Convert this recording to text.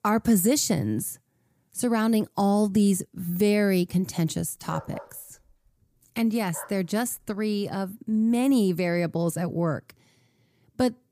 our positions surrounding all these very contentious topics. And yes, they're just three of many variables at work, but